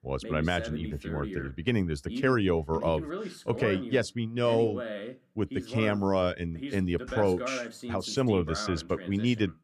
was, but I imagine even if you weren't there at the beginning, there's the carryover of, okay, yes, we know with the camera and and the approach how similar this is, but we need